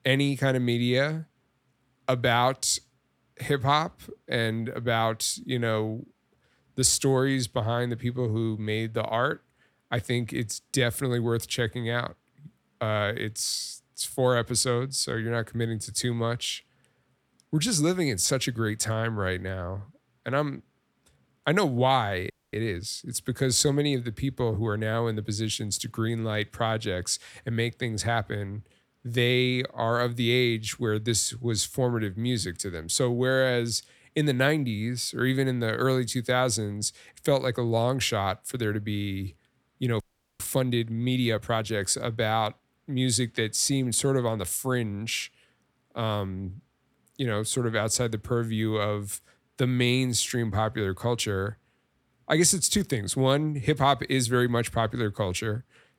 any kind of media about hip hop and about you know the stories behind the people who made the art, I think it's definitely worth checking out. Uh, it's it's four episodes so you're not committing to too much we're just living in such a great time right now and i'm i know why it is it's because so many of the people who are now in the positions to greenlight projects and make things happen they are of the age where this was formative music to them so whereas in the 90s or even in the early 2000s it felt like a long shot for there to be you know funded media projects about Music that seemed sort of on the fringe, um, you know, sort of outside the purview of the mainstream popular culture. I guess it's two things. One, hip hop is very much popular culture.